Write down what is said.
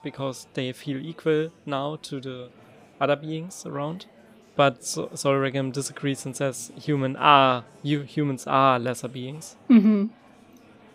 because they feel equal now to the." Other beings around, but Sauron Sol- disagrees and says humans are—you humans are lesser